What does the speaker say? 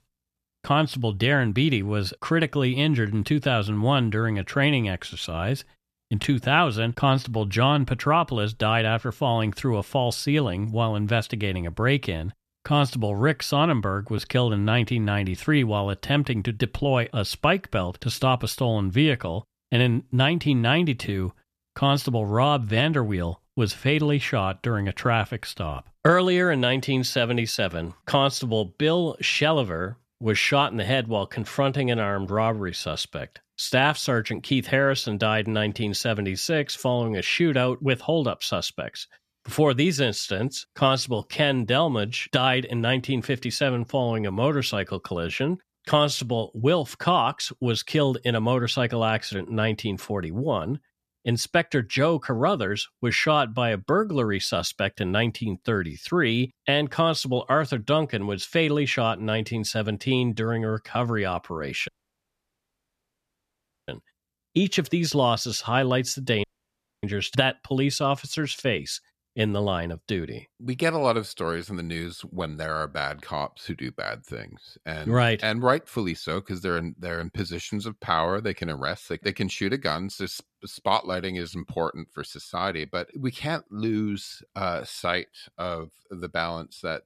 Constable Darren Beatty was critically injured in 2001 during a training exercise. In 2000, Constable John Petropoulos died after falling through a false ceiling while investigating a break in. Constable Rick Sonnenberg was killed in 1993 while attempting to deploy a spike belt to stop a stolen vehicle. And in 1992, Constable Rob Vanderweel was fatally shot during a traffic stop. Earlier in 1977, Constable Bill Sheliver was shot in the head while confronting an armed robbery suspect. Staff Sergeant Keith Harrison died in 1976 following a shootout with holdup suspects. Before these incidents, Constable Ken Delmage died in 1957 following a motorcycle collision. Constable Wilf Cox was killed in a motorcycle accident in 1941. Inspector Joe Carruthers was shot by a burglary suspect in 1933. And Constable Arthur Duncan was fatally shot in 1917 during a recovery operation. Each of these losses highlights the dangers that police officers face in the line of duty we get a lot of stories in the news when there are bad cops who do bad things and right. and rightfully so because they're in they're in positions of power they can arrest they, they can shoot a gun so spotlighting is important for society but we can't lose uh, sight of the balance that